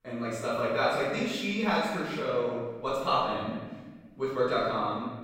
and, like, stuff like that. So I think she has her show, What's Poppin', with Work.com, uh,